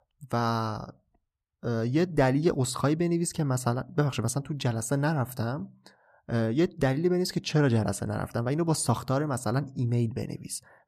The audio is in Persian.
و یه دلیل عذرخواهی بنویس که مثلا ببخشید مثلا تو جلسه نرفتم یه دلیلی بنویس که چرا جلسه نرفتم و اینو با ساختار مثلا ایمیل بنویس